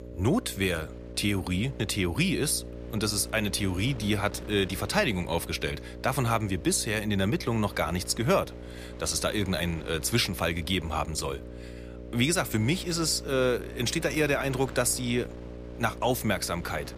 Notwehrtheorie eine Theorie ist und das ist eine Theorie, die hat äh, die Verteidigung aufgestellt. Davon haben wir bisher in den Ermittlungen noch gar nichts gehört, dass es da irgendeinen äh, Zwischenfall gegeben haben soll. Wie gesagt, für mich ist es, äh, entsteht da eher der Eindruck, dass sie. Nach Aufmerksamkeit